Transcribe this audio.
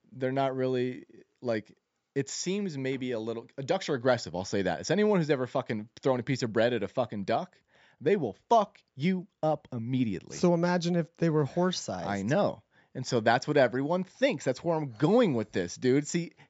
they're not really... Like, it seems maybe a little... Ducks are aggressive. I'll say that. Is anyone who's ever fucking thrown a piece of bread at a fucking duck... They will fuck you up immediately. So imagine if they were horse sized. I know, and so that's what everyone thinks. That's where I'm going with this, dude. See,